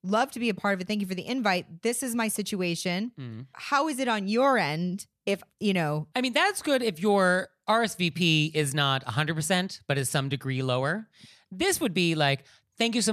Love to be a part of it. Thank you for the invite. This is my situation. Mm. How is it on your end if, you know, I mean that's good if your RSVP is not 100% but is some degree lower. This would be like thank you so